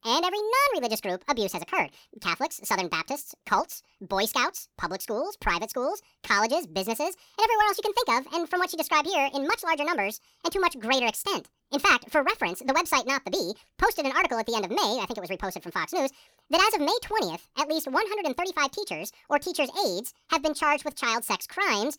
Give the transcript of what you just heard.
and every non-religious group abuse has occurred catholics southern baptists cults boy scouts public schools private schools colleges businesses and everywhere else you can think of and from what she described here in much larger numbers and to much greater extent. in fact for reference the website not the bee posted an article at the end of may i think it was reposted from fox news. That as of May 20th, at least 135 teachers or teachers' aides have been charged with child sex crimes,